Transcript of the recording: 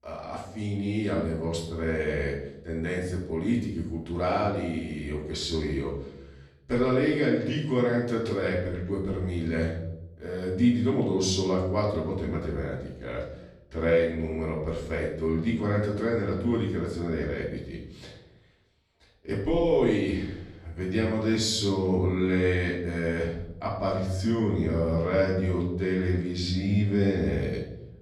affini alle vostre tendenze politiche, culturali o che so io. Per la Lega il D43 per il 2 per 1000. Eh, di, di domodossola 4 volte in matematica, 3 il numero perfetto. Il D43 nella tua dichiarazione dei redditi. E poi... Vediamo adesso le eh, apparizioni radio-televisive,